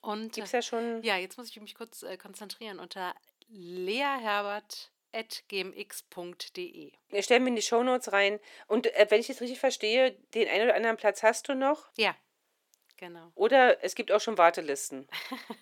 Und gibt's ja schon. Ja, jetzt muss ich mich kurz äh, konzentrieren unter lea.herbert@gmx.de. Wir stellen mir in die Shownotes rein. Und äh, wenn ich es richtig verstehe, den einen oder anderen Platz hast du noch. Ja. Genau. Oder es gibt auch schon Wartelisten.